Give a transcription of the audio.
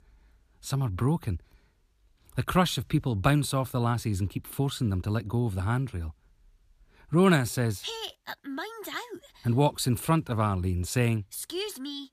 Some are broken The crush of people bounce off the lassies and keep forcing them to let go of the handrail Rona says Hey, mind out and walks in front of Arlene saying Excuse me